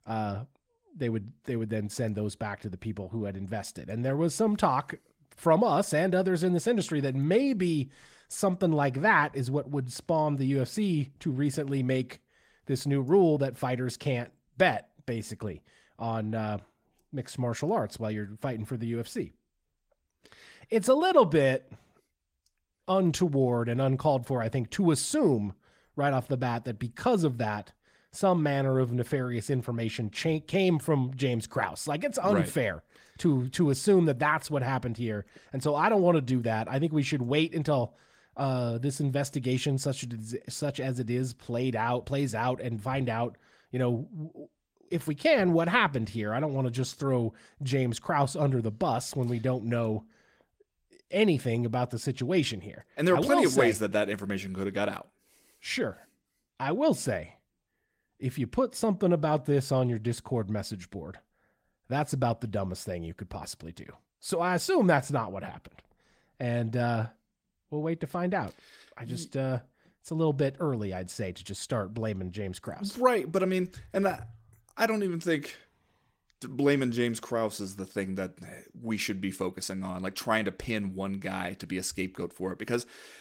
uh, they would they would then send those back to the people who had invested and there was some talk. From us and others in this industry, that maybe something like that is what would spawn the UFC to recently make this new rule that fighters can't bet basically on uh, mixed martial arts while you're fighting for the UFC. It's a little bit untoward and uncalled for, I think, to assume right off the bat that because of that some manner of nefarious information came from James Krause. Like it's unfair right. to, to assume that that's what happened here. And so I don't want to do that. I think we should wait until uh, this investigation such as, such as it is played out, plays out and find out, you know, if we can, what happened here. I don't want to just throw James Krause under the bus when we don't know anything about the situation here. And there are I plenty of ways say, that that information could have got out. Sure. I will say. If you put something about this on your Discord message board, that's about the dumbest thing you could possibly do. So I assume that's not what happened. And uh, we'll wait to find out. I just, uh, it's a little bit early, I'd say, to just start blaming James Krause. Right. But I mean, and I, I don't even think blaming James Krause is the thing that we should be focusing on, like trying to pin one guy to be a scapegoat for it, because